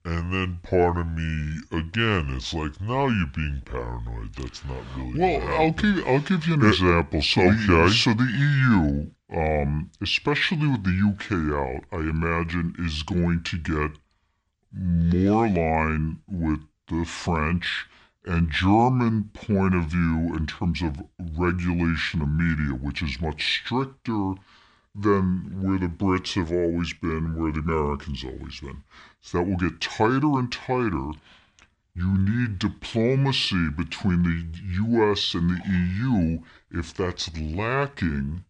and then part of me again it's like, now you're being paranoid, that's not really well. I'll give, I'll give you an example. So, okay. the, so the EU, um, especially with the UK out, I imagine is going to get. More aligned with the French and German point of view in terms of regulation of media, which is much stricter than where the Brits have always been, where the Americans have always been. So that will get tighter and tighter. You need diplomacy between the U.S. and the EU. If that's lacking,